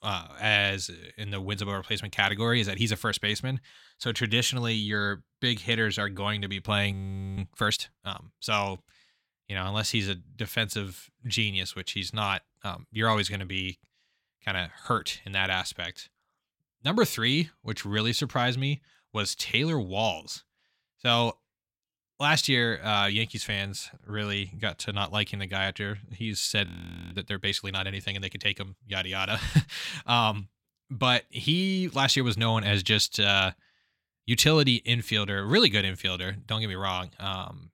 as in the wins replacement category is that he's a first baseman. So traditionally, your big hitters are going to be playing first. Um, so, you know, unless he's a defensive genius, which he's not, um, you're always going to be kind of hurt in that aspect. Number three, which really surprised me, was Taylor Walls. So last year, uh, Yankees fans really got to not liking the guy out there. He's said that they're basically not anything and they could take him, yada, yada. um, but he last year was known as just uh utility infielder, really good infielder, don't get me wrong,